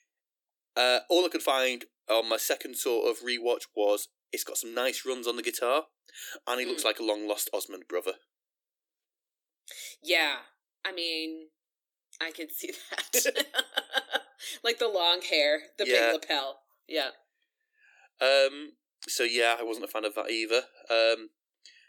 Uh all I could find on my second sort of rewatch was it's got some nice runs on the guitar, and he looks mm. like a long lost Osmond brother. Yeah, I mean, I could see that, like the long hair, the yeah. big lapel. Yeah. Um. So yeah, I wasn't a fan of that either. Um.